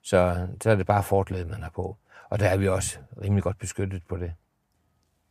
Så, så er det bare forklædet, man har på. Og der er vi også rimelig godt beskyttet på det.